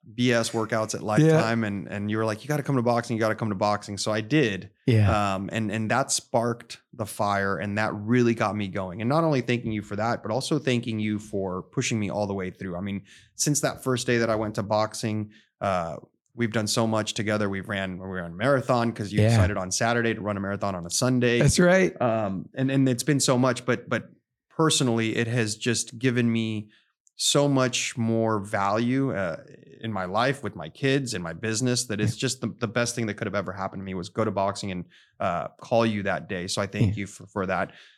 BS workouts at lifetime, yeah. and, and you were like, You got to come to boxing, you gotta come to boxing. So I did. Yeah. Um, and and that sparked the fire, and that really got me going. And not only thanking you for that, but also thanking you for pushing me all the way through. I mean, since that first day that I went to boxing, uh, we've done so much together. We've ran, we ran a marathon because you yeah. decided on Saturday to run a marathon on a Sunday. That's right. Um, and, and it's been so much, but but personally, it has just given me so much more value uh, in my life with my kids and my business that it's just the, the best thing that could have ever happened to me was go to boxing and uh, call you that day. So I thank you for, for that.